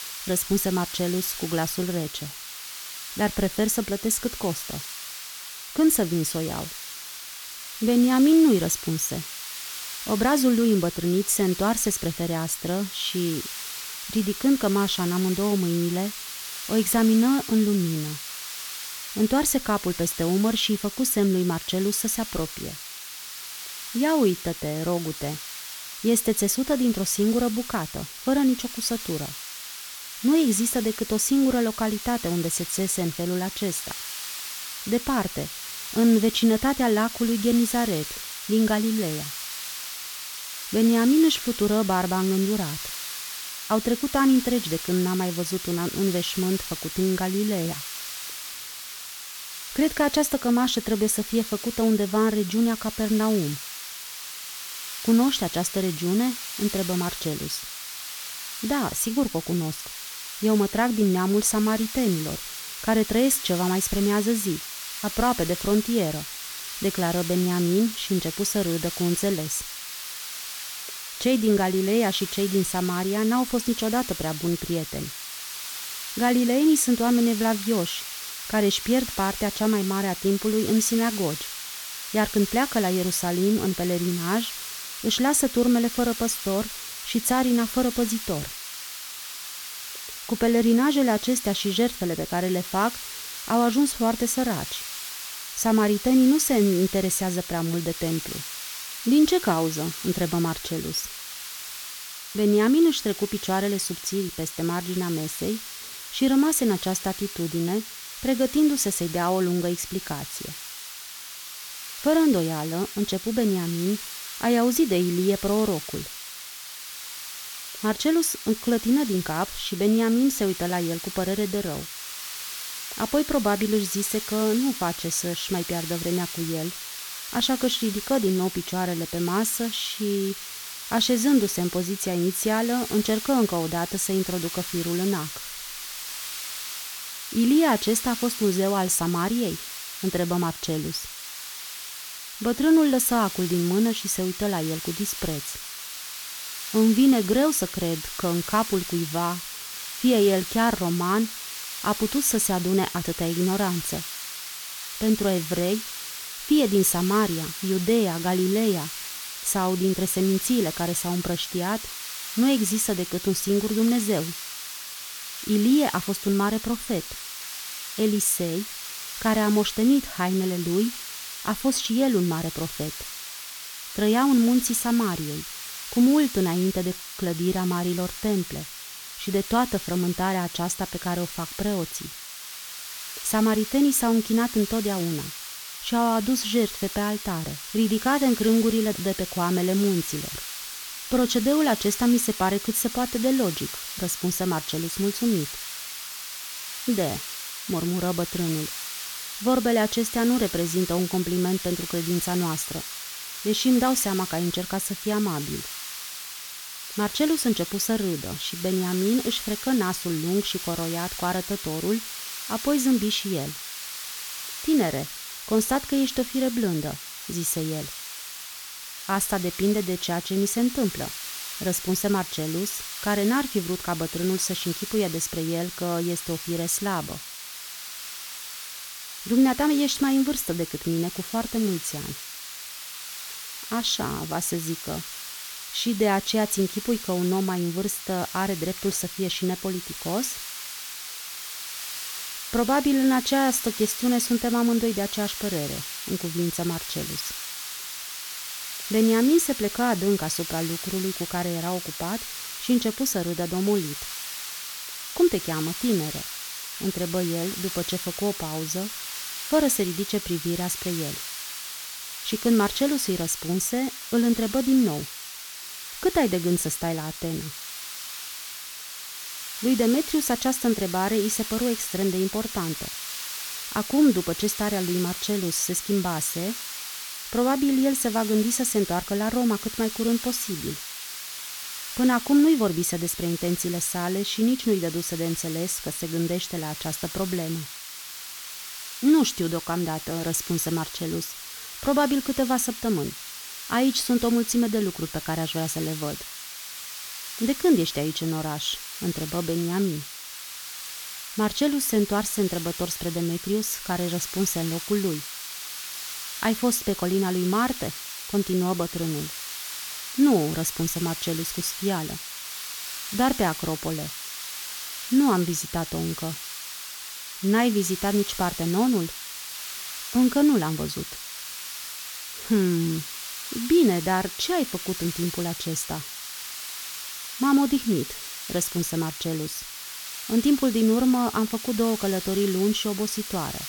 răspunse Marcelus cu glasul rece. Dar prefer să plătesc cât costă. Când să vin să o iau? Beniamin nu-i răspunse. Obrazul lui îmbătrânit se întoarse spre fereastră și, ridicând cămașa în două mâinile, o examină în lumină. Întoarse capul peste umăr și îi făcu semn lui Marcelus să se apropie. Ia uită-te, rogute! Este țesută dintr-o singură bucată, fără nicio cusătură nu există decât o singură localitate unde se țese în felul acesta. Departe, în vecinătatea lacului Genizaret, din Galileea. Beniamin își flutură barba îngândurat. Au trecut ani întregi de când n-a mai văzut un, an- un veșmânt făcut în Galileea. Cred că această cămașă trebuie să fie făcută undeva în regiunea Capernaum. Cunoști această regiune? întrebă Marcelus. Da, sigur că o cunosc. Eu mă trag din neamul samaritenilor, care trăiesc ceva mai spremează zi, aproape de frontieră, declară Beniamin și începu să râdă cu înțeles. Cei din Galileea și cei din Samaria n-au fost niciodată prea buni prieteni. Galileenii sunt oameni vlavioși, care își pierd partea cea mai mare a timpului în sinagogi, iar când pleacă la Ierusalim în pelerinaj, își lasă turmele fără păstor și țarina fără păzitor. Cu pelerinajele acestea și jertfele pe care le fac, au ajuns foarte săraci. Samaritenii nu se interesează prea mult de templu. Din ce cauză? întrebă Marcelus. Beniamin își trecu picioarele subțirii peste marginea mesei și rămase în această atitudine, pregătindu-se să-i dea o lungă explicație. Fără îndoială, începu Beniamin, ai auzit de Ilie prorocul. Marcelus înclătină din cap și Beniamin se uită la el cu părere de rău. Apoi probabil își zise că nu face să-și mai piardă vremea cu el, așa că își ridică din nou picioarele pe masă și, așezându-se în poziția inițială, încercă încă o dată să introducă firul în ac. Ilie acesta a fost un zeu al Samariei? întrebă Marcelus. Bătrânul lăsă acul din mână și se uită la el cu dispreț. Îmi vine greu să cred că în capul cuiva, fie el chiar roman, a putut să se adune atâta ignoranță. Pentru evrei, fie din Samaria, Iudeea, Galileea, sau dintre semințiile care s-au împrăștiat, nu există decât un singur Dumnezeu. Ilie a fost un mare profet. Elisei, care a moștenit hainele lui, a fost și el un mare profet. Trăia în munții Samariei cu mult înainte de clădirea marilor temple și de toată frământarea aceasta pe care o fac preoții. Samaritenii s-au închinat întotdeauna și au adus jertfe pe altare, ridicate în crângurile de pe coamele munților. Procedeul acesta mi se pare cât se poate de logic, răspunse Marcelus mulțumit. De, murmură bătrânul, vorbele acestea nu reprezintă un compliment pentru credința noastră, deși îmi dau seama că ai încercat să fii amabil. Marcelus început să râdă și Benjamin își frecă nasul lung și coroiat cu arătătorul, apoi zâmbi și el. Tinere, constat că ești o fire blândă, zise el. Asta depinde de ceea ce mi se întâmplă, răspunse Marcelus, care n-ar fi vrut ca bătrânul să-și închipuie despre el că este o fire slabă. Dumneata mea, ești mai în vârstă decât mine cu foarte mulți ani. Așa, va să zică, și de aceea ți închipui că un om mai în vârstă are dreptul să fie și nepoliticos? Probabil în această chestiune suntem amândoi de aceeași părere, în cuvință Marcelus. Beniamin se pleca adânc asupra lucrului cu care era ocupat și începu să râdă domolit. Cum te cheamă, tinere?" întrebă el după ce făcu o pauză, fără să ridice privirea spre el. Și când Marcelus îi răspunse, îl întrebă din nou, cât ai de gând să stai la Atena? Lui Demetrius această întrebare îi se păru extrem de importantă. Acum, după ce starea lui Marcelus se schimbase, probabil el se va gândi să se întoarcă la Roma cât mai curând posibil. Până acum nu-i vorbise despre intențiile sale și nici nu-i dăduse de înțeles că se gândește la această problemă. Nu știu deocamdată, răspunse Marcelus, probabil câteva săptămâni. Aici sunt o mulțime de lucruri pe care aș vrea să le văd. De când ești aici în oraș? întrebă Beniamin. Marcelus se întoarse întrebător spre Demetrius, care răspunse în locul lui. Ai fost pe colina lui Marte? continuă bătrânul. Nu, răspunse Marcelus cu sfială. Dar pe Acropole? Nu am vizitat încă. N-ai vizitat nici Partenonul? Încă nu l-am văzut. Hmm... Bine, dar ce ai făcut în timpul acesta? M-am odihnit, răspunse Marcelus. În timpul din urmă am făcut două călătorii lungi și obositoare.